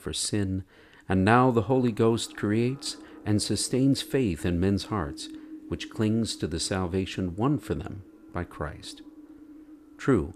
for sin, and now the Holy Ghost creates and sustains faith in men's hearts. Which clings to the salvation won for them by Christ. True,